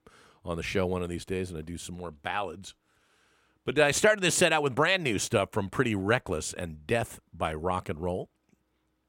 on the show one of these days. And I do some more ballads. But I started this set out with brand new stuff from Pretty Reckless and Death by Rock and Roll.